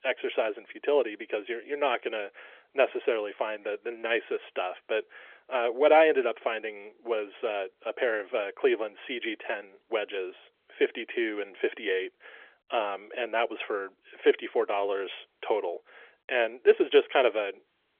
exercise in futility because you're you're not going to necessarily find the the nicest stuff. But uh, what I ended up finding was uh, a pair of uh, Cleveland CG ten wedges, fifty two and fifty eight, um, and that was for fifty four dollars total. And this is just kind of a,